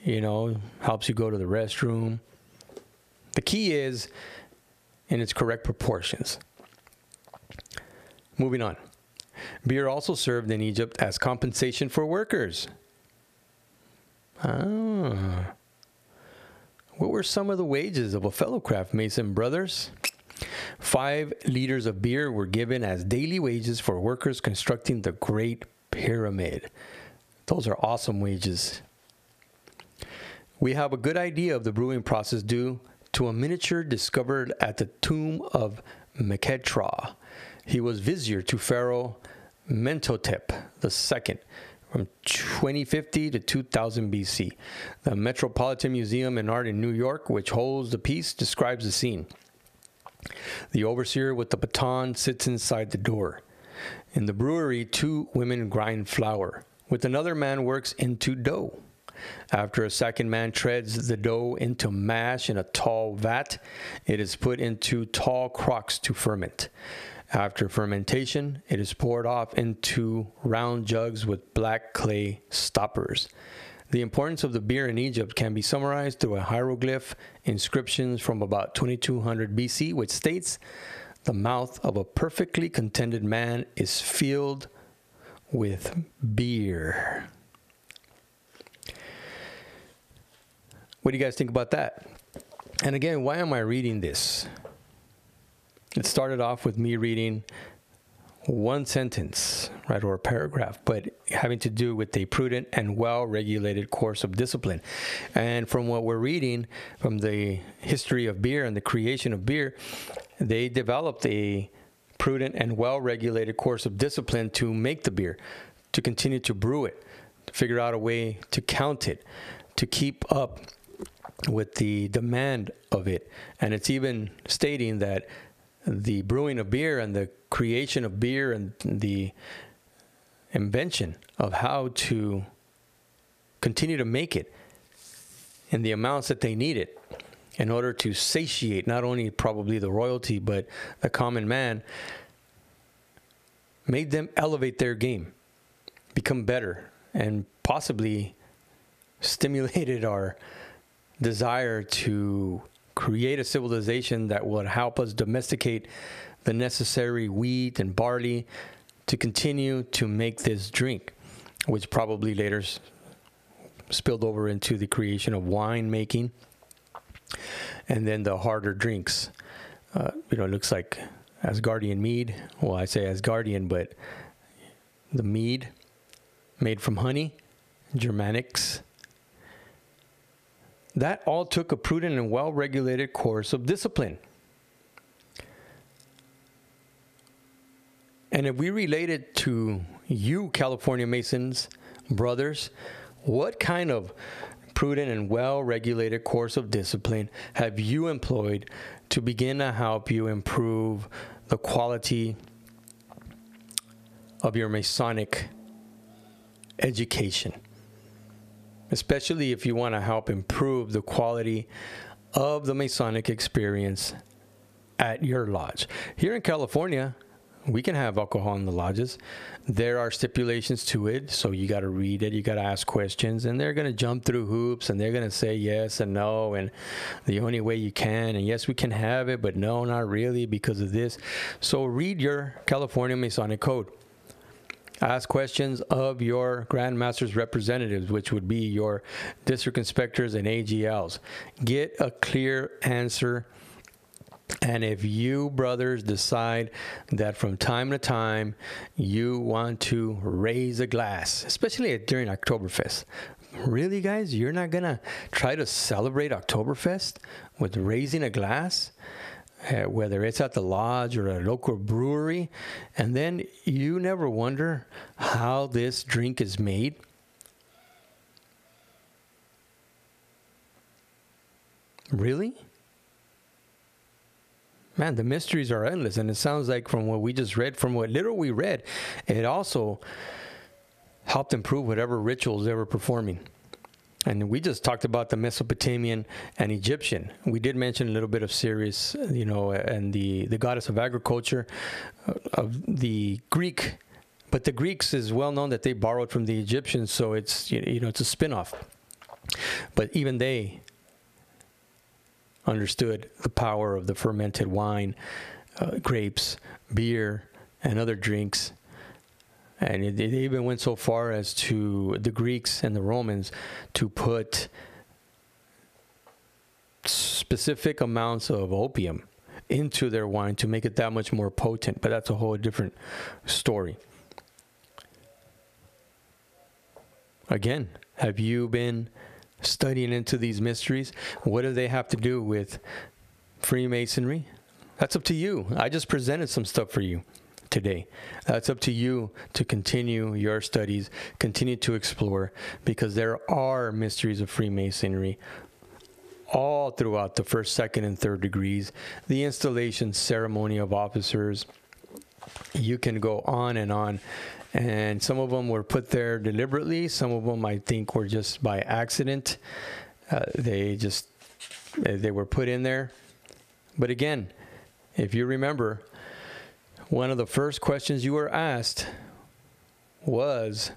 you know, helps you go to the restroom. The key is, in its correct proportions. Moving on. Beer also served in Egypt as compensation for workers. Ah. What were some of the wages of a fellow craft mason brothers? Five liters of beer were given as daily wages for workers constructing the Great Pyramid. Those are awesome wages. We have a good idea of the brewing process due. To a miniature discovered at the tomb of Meketra. He was vizier to Pharaoh Mentotep II from 2050 to 2000 BC. The Metropolitan Museum and Art in New York, which holds the piece, describes the scene. The overseer with the baton sits inside the door. In the brewery, two women grind flour, with another man works into dough after a second man treads the dough into mash in a tall vat it is put into tall crocks to ferment after fermentation it is poured off into round jugs with black clay stoppers the importance of the beer in egypt can be summarized through a hieroglyph inscriptions from about 2200 bc which states the mouth of a perfectly contented man is filled with beer. What do you guys think about that? And again, why am I reading this? It started off with me reading one sentence, right or a paragraph, but having to do with a prudent and well-regulated course of discipline. And from what we're reading from the history of beer and the creation of beer, they developed a prudent and well-regulated course of discipline to make the beer, to continue to brew it, to figure out a way to count it, to keep up with the demand of it. And it's even stating that the brewing of beer and the creation of beer and the invention of how to continue to make it in the amounts that they need it in order to satiate not only probably the royalty, but the common man made them elevate their game, become better, and possibly stimulated our desire to create a civilization that would help us domesticate the necessary wheat and barley to continue to make this drink which probably later spilled over into the creation of wine making and then the harder drinks uh, you know it looks like as guardian mead well i say as guardian but the mead made from honey germanics that all took a prudent and well regulated course of discipline. And if we relate it to you, California Masons, brothers, what kind of prudent and well regulated course of discipline have you employed to begin to help you improve the quality of your Masonic education? Especially if you want to help improve the quality of the Masonic experience at your lodge. Here in California, we can have alcohol in the lodges. There are stipulations to it. So you got to read it, you got to ask questions, and they're going to jump through hoops and they're going to say yes and no. And the only way you can, and yes, we can have it, but no, not really because of this. So read your California Masonic Code. Ask questions of your grandmasters' representatives, which would be your district inspectors and AGLs. Get a clear answer. And if you brothers decide that from time to time you want to raise a glass, especially during Oktoberfest, really, guys, you're not going to try to celebrate Oktoberfest with raising a glass, uh, whether it's at the lodge or a local brewery. And then you never wonder how this drink is made really man the mysteries are endless and it sounds like from what we just read from what little we read it also helped improve whatever rituals they were performing and we just talked about the Mesopotamian and Egyptian we did mention a little bit of Ceres you know and the, the goddess of agriculture of the Greek but the greeks is well known that they borrowed from the egyptians, so it's, you know, it's a spin-off. but even they understood the power of the fermented wine, uh, grapes, beer, and other drinks. and they even went so far as to the greeks and the romans to put specific amounts of opium into their wine to make it that much more potent. but that's a whole different story. Again, have you been studying into these mysteries? What do they have to do with Freemasonry? That's up to you. I just presented some stuff for you today. That's up to you to continue your studies, continue to explore, because there are mysteries of Freemasonry all throughout the first, second, and third degrees, the installation ceremony of officers. You can go on and on and some of them were put there deliberately some of them i think were just by accident uh, they just they were put in there but again if you remember one of the first questions you were asked was